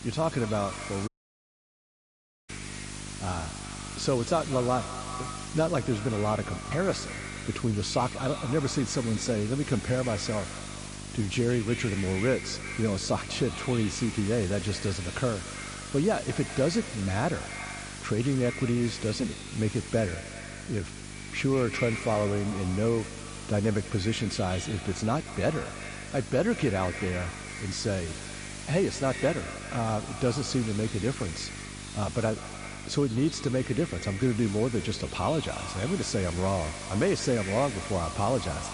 you're talking about Moritz, Uh, so it's not like, not like there's been a lot of comparison between the sock. I don't, I've never seen someone say, let me compare myself to Jerry, Richard, and Moritz, you know, a sock 20 CTA. That just doesn't occur. But yeah, if it doesn't matter, trading equities doesn't make it better. If pure trend following and no dynamic position size, if it's not better, I better get out there and say, Hey, it's not better. Uh, it doesn't seem to make a difference. Uh, but I, so it needs to make a difference. I'm going to do more than just apologize. I am going to say I'm wrong. I may say I'm wrong before I apologize.